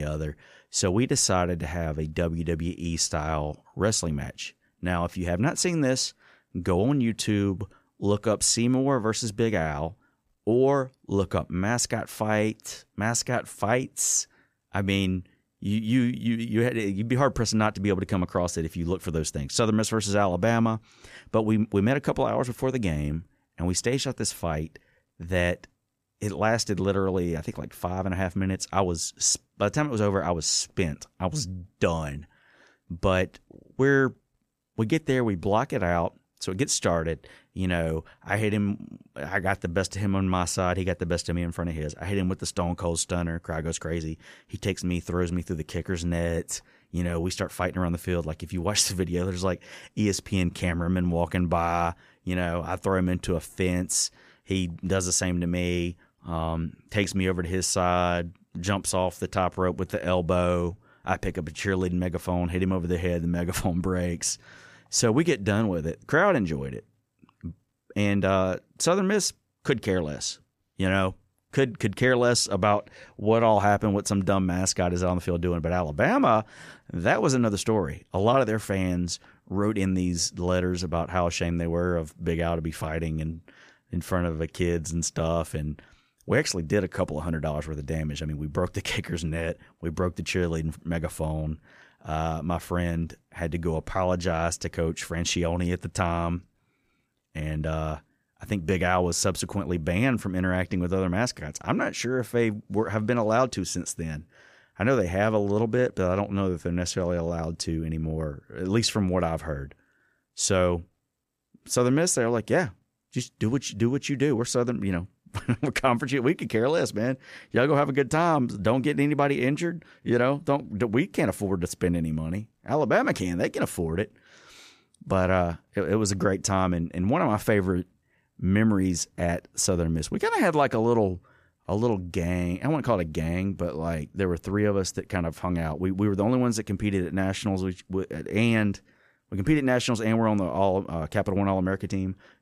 other. So we decided to have a WWE style wrestling match. Now, if you have not seen this, go on YouTube, look up Seymour versus Big Al. Or look up mascot fight, mascot fights. I mean, you you you you had to, you'd be hard pressed not to be able to come across it if you look for those things. Southern Miss versus Alabama. But we we met a couple hours before the game, and we staged out this fight that it lasted literally, I think, like five and a half minutes. I was by the time it was over, I was spent. I was done. But we're we get there, we block it out. So it gets started, you know, I hit him. I got the best of him on my side. He got the best of me in front of his. I hit him with the Stone Cold Stunner, cry goes crazy. He takes me, throws me through the kicker's net. You know, we start fighting around the field. Like if you watch the video, there's like ESPN cameramen walking by, you know, I throw him into a fence. He does the same to me, um, takes me over to his side, jumps off the top rope with the elbow. I pick up a cheerleading megaphone, hit him over the head. The megaphone breaks. So we get done with it. Crowd enjoyed it, and uh, Southern Miss could care less. You know, could could care less about what all happened, what some dumb mascot is out on the field doing. But Alabama, that was another story. A lot of their fans wrote in these letters about how ashamed they were of Big Al to be fighting and in, in front of the kids and stuff. And we actually did a couple of hundred dollars worth of damage. I mean, we broke the kickers' net, we broke the cheerleading megaphone. Uh, my friend had to go apologize to Coach Francione at the time, and uh I think Big Al was subsequently banned from interacting with other mascots. I'm not sure if they were, have been allowed to since then. I know they have a little bit, but I don't know that they're necessarily allowed to anymore. At least from what I've heard. So, Southern Miss, they're like, "Yeah, just do what you do what you do. We're Southern, you know." We'll Conference, we could care less, man. Y'all go have a good time. Don't get anybody injured, you know. Don't. We can't afford to spend any money. Alabama can. They can afford it. But uh it, it was a great time, and and one of my favorite memories at Southern Miss. We kind of had like a little, a little gang. I would not call it a gang, but like there were three of us that kind of hung out. We we were the only ones that competed at nationals, and. We competed in nationals and we're on the all uh, Capital One All America team.